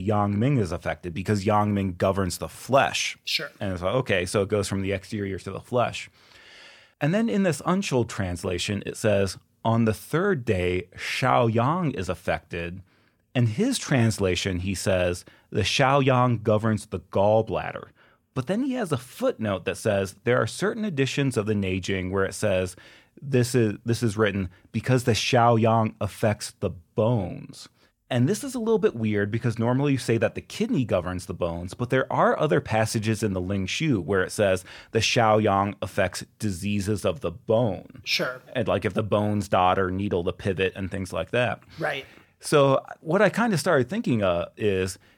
Yang Ming is affected because Yang Ming governs the flesh. Sure. And it's like, okay, so it goes from the exterior to the flesh. And then in this Unchul translation, it says, on the third day, Shaoyang is affected. And his translation, he says, the Shaoyang governs the gallbladder. But then he has a footnote that says, there are certain editions of the Neijing where it says, this is, this is written, because the Shaoyang affects the bones. And this is a little bit weird because normally you say that the kidney governs the bones, but there are other passages in the Ling Shu where it says the Xiaoyang affects diseases of the bone. Sure. And like if the bones dot or needle the pivot and things like that. Right. So what I kind of started thinking of is